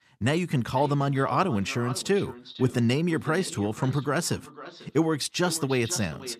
Now you can call them on your auto insurance too with the Name Your Price tool from Progressive. It works just the way it sounds.